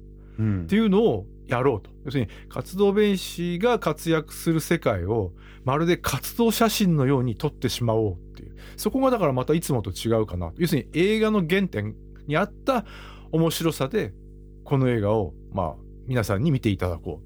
ていうのをやろうと、うんうん、要するに活動弁士が活躍する世界をまるで活動写真のように撮ってしまおうっていうそこがだからまたいつもと違うかな要するに映画の原点にあった面白さでこの映画を、まあ、皆さんに見ていただこう